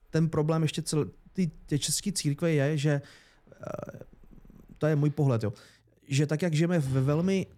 ten problém ještě celý, ty české církve je, že uh, to je můj pohled, jo. Že tak, jak žijeme ve velmi